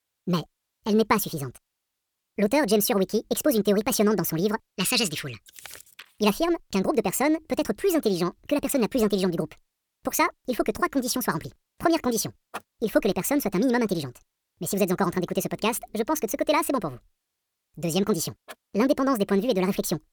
mais elle n'est pas suffisante. L'auteur James Surwicky expose une théorie passionnante dans son livre La sagesse des foules. Il affirme qu'un groupe de personnes peut être plus intelligent de la personne la plus intelligente du groupe. Pour ça, il faut que trois conditions soient remplies. Première condition, il faut que les personnes soient un minimum intelligentes. Mais si vous êtes encore en train d'écouter ce podcast, je pense que de ce côté-là, c'est bon pour vous. Deuxième condition, l'indépendance des points de vue et de la réflexion.